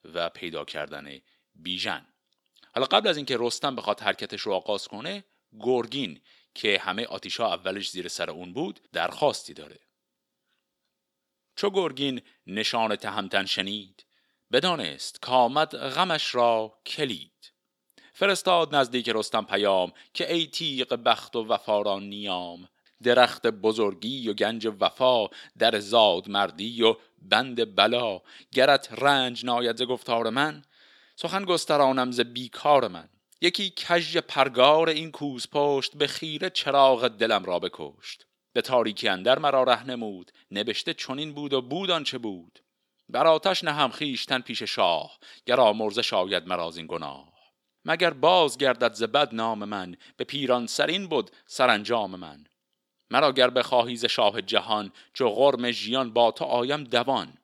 و پیدا کردن بیژن حالا قبل از اینکه رستم بخواد حرکتش رو آغاز کنه گرگین که همه آتیش ها اولش زیر سر اون بود درخواستی داره چو گرگین نشان تهمتن شنید بدانست کامد غمش را کلید فرستاد نزدیک رستم پیام که ای تیق بخت و وفا را نیام درخت بزرگی و گنج وفا در زاد مردی و بند بلا گرت رنج ناید ز گفتار من سخن گسترانم ز بیکار من یکی کج پرگار این کوز پشت به خیره چراغ دلم را بکشت به تاریکی اندر مرا ره نمود نبشته چونین بود و بودان چه بود بر آتش نه هم خیشتن پیش شاه گر آمرزه شاید مراز این گناه مگر باز گردد بد نام من به پیران سرین بود سرانجام من مرا گر به ز شاه جهان چو غرم جیان با تو آیم دوان